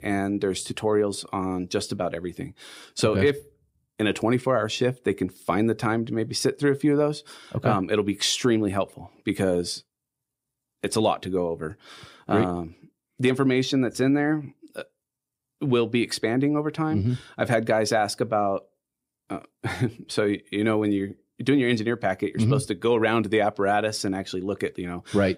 And there's tutorials on just about everything. So okay. if in a 24 hour shift, they can find the time to maybe sit through a few of those. Okay. Um, it'll be extremely helpful because it's a lot to go over. Right. Um, the information that's in there uh, will be expanding over time. Mm-hmm. I've had guys ask about, uh, so you know, when you're doing your engineer packet, you're mm-hmm. supposed to go around to the apparatus and actually look at, you know,